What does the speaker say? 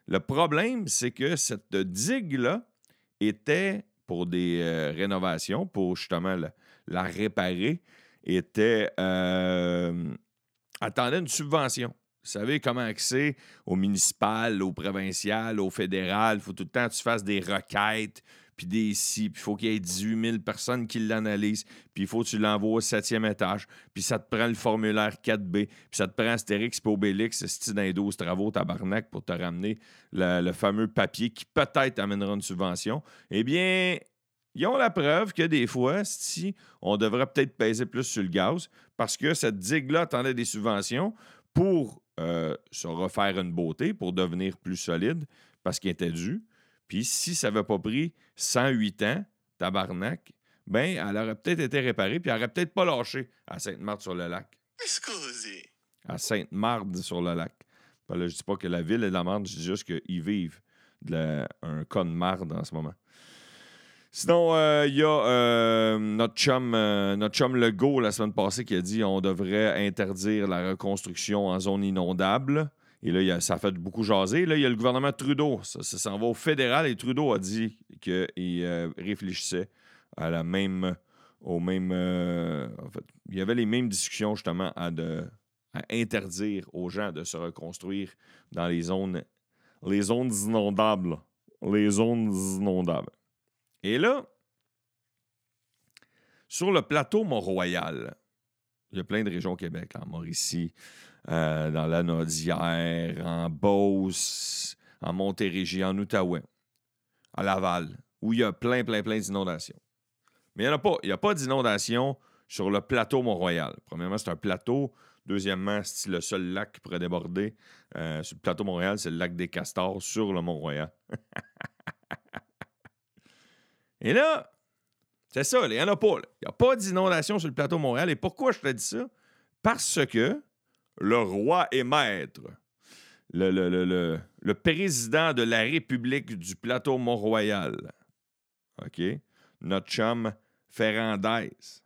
Le problème, c'est que cette digue-là était pour des euh, rénovations, pour justement la, la réparer, était. Euh, Attendait une subvention. Vous savez comment accéder au municipal, au provincial, au fédéral? Il faut tout le temps que tu fasses des requêtes, puis des si, puis faut qu'il y ait 18 000 personnes qui l'analysent, puis il faut que tu l'envoies au septième étage, puis ça te prend le formulaire 4B, puis ça te prend Astérix, puis Obélix, c'est-tu dans les 12 travaux, tabarnak, pour te ramener le, le fameux papier qui peut-être amènera une subvention? Eh bien. Ils ont la preuve que des fois, si on devrait peut-être peser plus sur le gaz parce que cette digue-là attendait des subventions pour euh, se refaire une beauté, pour devenir plus solide, parce qu'il était dû. Puis si ça n'avait pas pris 108 ans, tabarnak, bien, elle aurait peut-être été réparée, puis elle n'aurait peut-être pas lâché à sainte marthe sur le lac Excusez. À Sainte-Marde-sur-le-Lac. là, je ne dis pas que la ville est de la marde, je dis juste qu'ils vivent de la... un con de marde en ce moment. Sinon, il euh, y a euh, notre, chum, euh, notre chum Legault la semaine passée qui a dit qu'on devrait interdire la reconstruction en zone inondable. Et là, y a, ça a fait beaucoup jaser. Et là, il y a le gouvernement Trudeau. Ça, ça s'en va au fédéral. Et Trudeau a dit qu'il euh, réfléchissait à la même. Euh, en il fait, y avait les mêmes discussions, justement, à, de, à interdire aux gens de se reconstruire dans les zones, les zones inondables. Les zones inondables. Et là, sur le plateau Mont-Royal, il y a plein de régions au Québec, en Mauricie, euh, dans la Nodière, en Beauce, en Montérégie, en Outaouais, à Laval, où il y a plein, plein, plein d'inondations. Mais il n'y a pas, pas d'inondation sur le plateau Mont-Royal. Premièrement, c'est un plateau. Deuxièmement, c'est le seul lac qui pourrait déborder. Euh, sur le plateau Mont-Royal, c'est le lac des Castors sur le Mont-Royal. Et là, c'est ça, il y en a pas. Il n'y a pas d'inondation sur le plateau Montréal. Et pourquoi je te dis ça? Parce que le roi et maître, le, le, le, le, le président de la République du plateau Mont-Royal, okay? notre chum Ferrandez,